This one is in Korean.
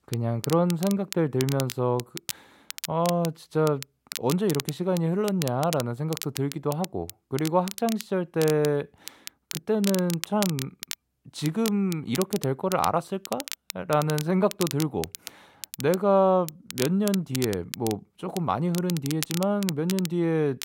그냥 그런 생각들 들면서 아, 그, 어, 진짜 언제 이렇게 시간이 흘렀냐라는 생각도 들기도 하고. 그리고 학창 시절 때 그때는 참 지금 이렇게 될 거를 알았을까라는 생각도 들고. 내가 몇년 뒤에 뭐~ 조금 많이 흐른 뒤에지만 몇년 뒤에